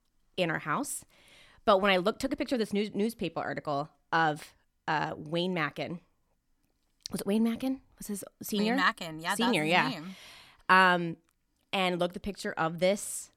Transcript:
in our house but when i looked, took a picture of this news, newspaper article of uh, wayne mackin was it wayne mackin was his senior mackin yeah senior the yeah name. um and look the picture of this